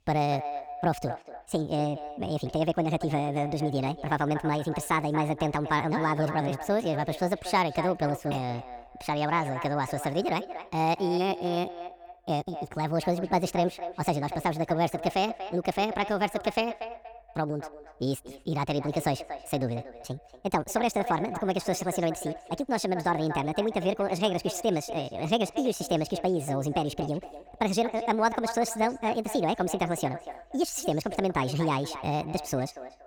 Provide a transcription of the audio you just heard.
para, para o futuro, sim, é, enfim, tem a ver com a narrativa de, dos mídias, não é? Provavelmente mais interessada e mais atenta a um, par, a um não, lado e as próprias uh, pessoas e as para as pessoas a puxarem cada um pela sua. Uh, uh, puxarem e brasa, cada um a sua sardinha, não é? Uh, e, uh, uh, uh. Uh, e, e que levam as coisas muito mais extremos, ou seja, nós passávamos da conversa de café no café para a conversa de café para o mundo e isso irá ter implicações sem dúvida. Sim. Então, sobre esta forma de como é que as pessoas se relacionam entre si, aquilo que nós chamamos de ordem interna tem muito a ver com as regras que os sistemas, uh, as regras e os sistemas que os países ou os impérios criam. Para reger a modo como as pessoas se dão uh, entre si, não é? Como se interrelacionam. E estes sistemas comportamentais reais uh, das pessoas